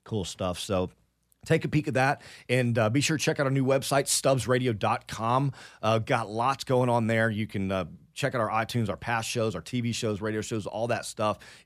cool stuff so take a peek at that and uh, be sure to check out our new website stubbsradio.com uh got lots going on there you can uh, check out our itunes our past shows our tv shows radio shows all that stuff